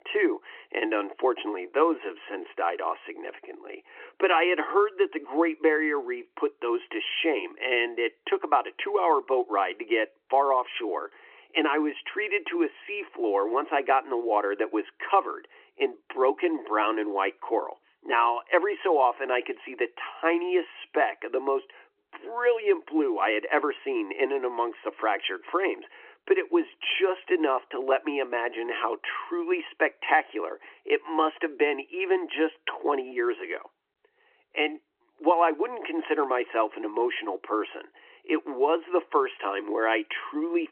and unfortunately those have since died off significantly but i had heard that the great barrier reef put those to shame and it took about a two hour boat ride to get far offshore and i was treated to a seafloor once i got in the water that was covered in broken brown and white coral now, every so often I could see the tiniest speck of the most brilliant blue I had ever seen in and amongst the fractured frames, but it was just enough to let me imagine how truly spectacular it must have been even just 20 years ago. And while I wouldn't consider myself an emotional person, it was the first time where I truly